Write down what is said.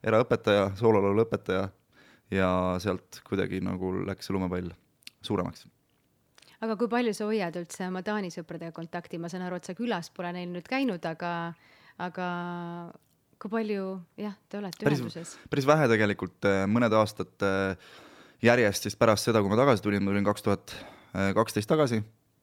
eraõpetaja , soololauluõpetaja ja sealt kuidagi nagu läks see lumepall suuremaks . aga kui palju sa hoiad üldse oma Taani sõpradega kontakti , ma saan aru , et sa külas pole neil nüüd käinud , aga , aga kui palju jah , te olete ületuses ? päris, päris vähe tegelikult , mõned aastad järjest , sest pärast seda , kui ma tagasi tulin , ma olin kaks tuhat kaksteist tagasi